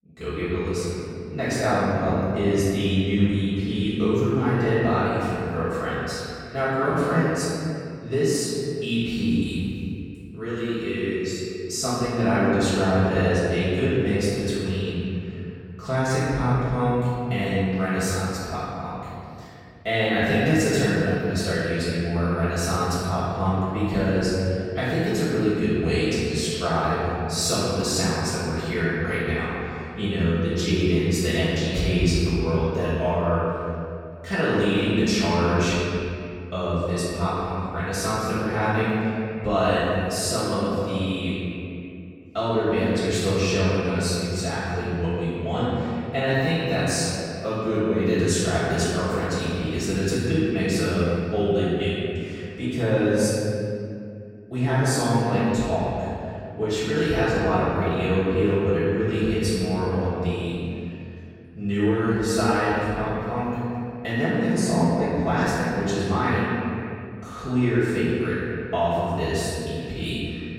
go give it a listen. Next album up is the new EP Over My Dead Body from Girlfriends. Now, Girlfriends, this EP really is something that I would describe as a good mix between classic pop punk and Renaissance pop punk. And I think that's a term that I'm going to start using more Renaissance pop punk because. I think it's a really good way to describe some of the sounds that we're hearing right now. You know, the Jaydens, the MGKs of the world that are kind of leading the charge of this pop punk renaissance that we're having, but some of the elder bands are still showing us exactly what we want. And I think that's a good way to describe this girlfriends EP is that it's a good mix of old and new because we have a song like Talk, which really has a lot of radio appeal, but it really hits more on the newer side of pop punk. And then we have a song like Plastic, which is my clear favorite off of this EP.